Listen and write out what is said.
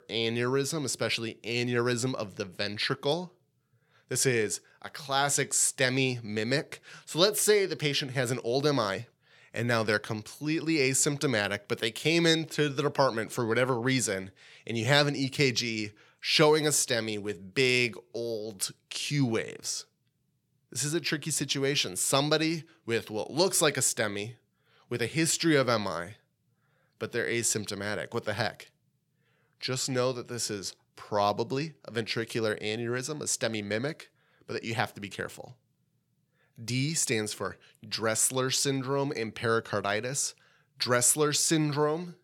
aneurysm, especially aneurysm of the ventricle. This is a classic STEMI mimic. So let's say the patient has an old MI and now they're completely asymptomatic, but they came into the department for whatever reason and you have an EKG showing a STEMI with big old Q waves. This is a tricky situation. Somebody with what looks like a STEMI with a history of MI. But they're asymptomatic. What the heck? Just know that this is probably a ventricular aneurysm, a STEMI mimic, but that you have to be careful. D stands for Dressler syndrome and pericarditis. Dressler syndrome